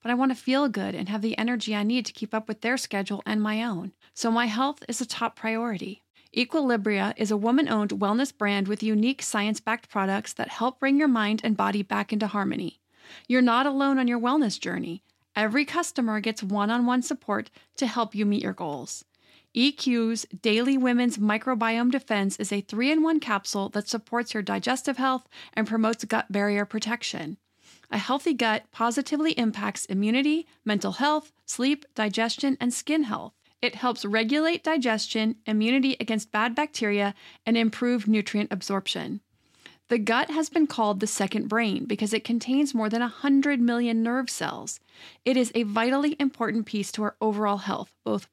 but I want to feel good and have the energy I need to keep up with their schedule and my own. So my health is a top priority. Equilibria is a woman owned wellness brand with unique science backed products that help bring your mind and body back into harmony. You're not alone on your wellness journey. Every customer gets one on one support to help you meet your goals. EQ's Daily Women's Microbiome Defense is a three in one capsule that supports your digestive health and promotes gut barrier protection. A healthy gut positively impacts immunity, mental health, sleep, digestion, and skin health. It helps regulate digestion, immunity against bad bacteria, and improve nutrient absorption. The gut has been called the second brain because it contains more than 100 million nerve cells. It is a vitally important piece to our overall health, both